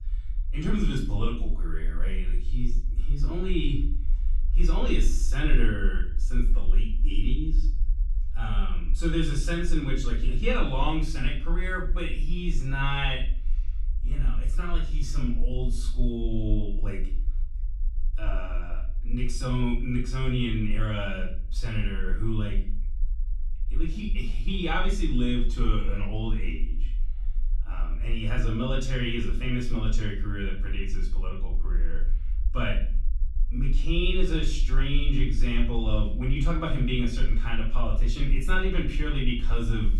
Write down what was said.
in terms of his political career, right? Like he's he's only he's only a senator since the late 80s. Um so there's a sense in which like he, he had a long Senate career, but he's not you know, it's not like he's some old school like uh Nixon Nixonian era senator who like like he he obviously lived to a, an old age um, and he has a military he has a famous military career that predates his political career but McCain is a strange example of when you talk about him being a certain kind of politician it's not even purely because of